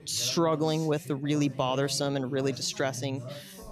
struggling with the really bothersome and really distressing,